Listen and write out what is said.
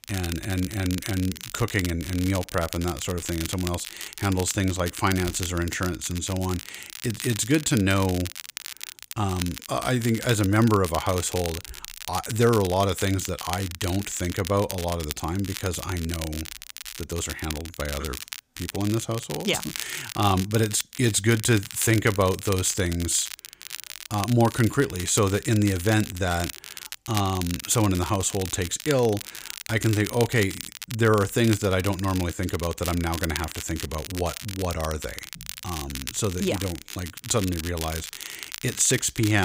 and and and, and cooking and, and meal prep and that sort of thing and someone else handles things like finances or insurance and so on. It, it's good to know um, I think as a member of a household, there are a lot of things that I don't think about a lot of the time because I know that those are handled by other people in this household. yeah um, but it's it's good to think about those things uh, more concretely so that in the event that um, someone in the household takes ill, I can think, okay, there are things that I don't normally think about that I'm now gonna have to think about what what are they? Um, so that yeah. you don't like suddenly realize it's 6